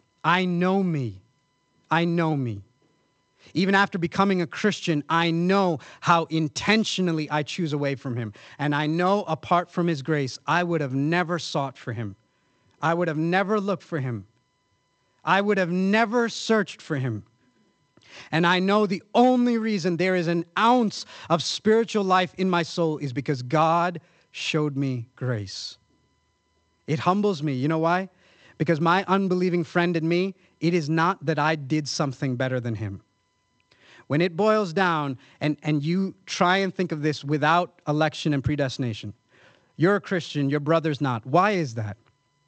I know me. I know me. Even after becoming a Christian, I know how intentionally I choose away from him. And I know, apart from his grace, I would have never sought for him. I would have never looked for him. I would have never searched for him. And I know the only reason there is an ounce of spiritual life in my soul is because God showed me grace. It humbles me. You know why? Because my unbelieving friend in me, it is not that I did something better than him. When it boils down and, and you try and think of this without election and predestination, you're a Christian, your brother's not. Why is that?